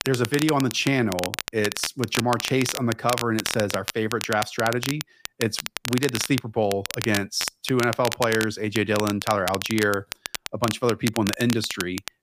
there's a video on the channel it's with jamar chase on the cover and it says our favorite draft strategy it's we did the sleeper bowl against two nfl players aj dillon tyler algier a bunch of other people in the industry,